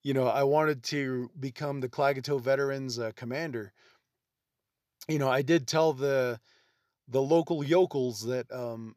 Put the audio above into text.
you know i wanted to become the klagato veterans uh, commander you know i did tell the the local yokels that um